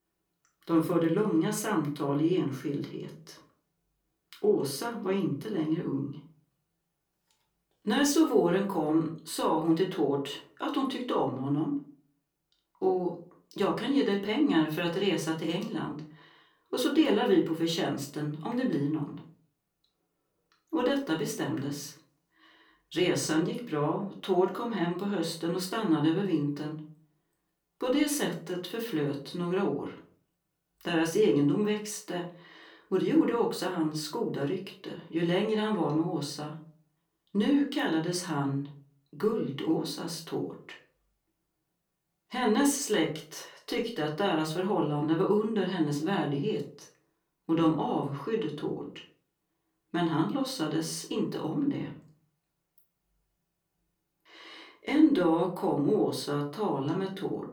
De förde långa samtal i enskildhet. Åsa var inte längre ung. När så våren kom sa hon till Tord att hon tyckte om honom. Och jag kan ge dig pengar för att resa till England. Och så delar vi på förtjänsten om det blir någon. Och detta bestämdes. Resan gick bra. Tord kom hem på hösten och stannade över vintern. På det sättet förflöt några år. Deras egendom växte och det gjorde också hans goda rykte ju längre han var med Åsa. Nu kallades han Guldåsas Tord. Hennes släkt tyckte att deras förhållande var under hennes värdighet och de avskydde Tord, men han låtsades inte om det. En dag kom Åsa att tala med